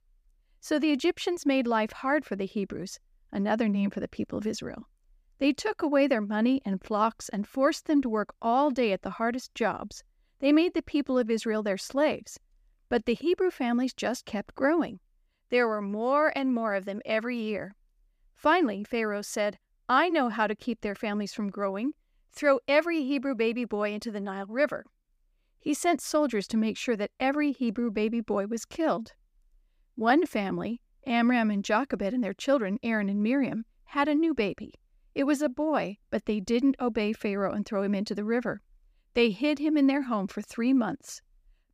So the Egyptians made life hard for the hebrews (another name for the people of Israel). They took away their money and flocks and forced them to work all day at the hardest jobs; they made the people of Israel their slaves. But the Hebrew families just kept growing. There were more and more of them every year. Finally, Pharaoh said, I know how to keep their families from growing. Throw every Hebrew baby boy into the Nile River. He sent soldiers to make sure that every Hebrew baby boy was killed. One family, Amram and Jochebed and their children, Aaron and Miriam, had a new baby. It was a boy, but they didn't obey Pharaoh and throw him into the river. They hid him in their home for three months.